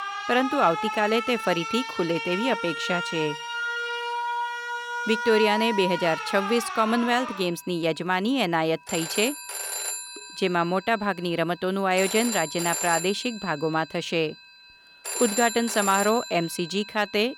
પરંતુ આવતીકાલે તે ફરીથી ખુલે તેવી અપેક્ષા છે વિક્ટોરિયાને બે હજાર છવ્વીસ કોમનવેલ્થ ગેમ્સની યજમાની એનાયત થઈ છે જેમાં મોટાભાગની રમતોનું આયોજન રાજ્યના પ્રાદેશિક ભાગોમાં થશે ઉદઘાટન સમારોહ એમસીજી ખાતે